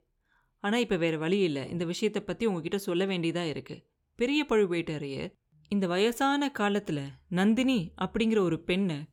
ஆனால் இப்போ வேறு வழி இல்லை இந்த விஷயத்தை பற்றி உங்ககிட்ட சொல்ல வேண்டியதாக இருக்குது பெரிய பழுவேட்டரையர் இந்த வயசான காலத்தில் நந்தினி அப்படிங்கிற ஒரு